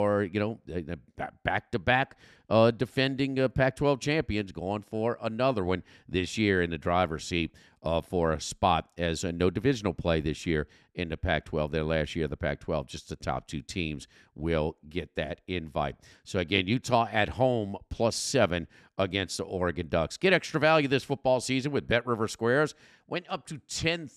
you know back to back. Uh, defending uh, Pac 12 champions going for another one this year in the driver's seat uh, for a spot as uh, no divisional play this year in the Pac 12. Their last year, the Pac 12, just the top two teams will get that invite. So again, Utah at home plus seven against the Oregon Ducks. Get extra value this football season with Bet River Squares. Went up to